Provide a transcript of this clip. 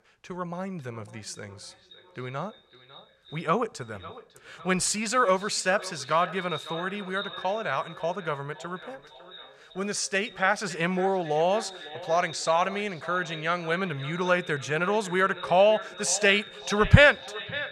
to remind them of these things. Do we not? We owe it to them. When Caesar oversteps his God given authority, we are to call it out and call the government to repent. When the state passes immoral laws, applauding sodomy and encouraging young women to mutilate their genitals, we are to call the state to repent.